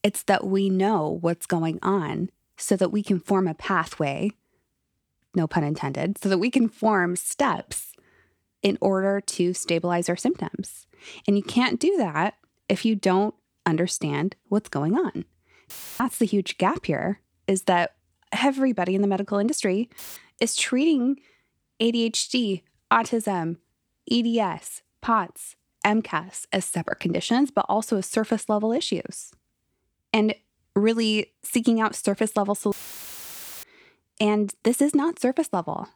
It's that we know what's going on so that we can form a pathway, no pun intended, so that we can form steps in order to stabilize our symptoms. And you can't do that if you don't understand what's going on that's the huge gap here is that everybody in the medical industry is treating adhd autism eds pots mcas as separate conditions but also as surface level issues and really seeking out surface level solutions and this is not surface level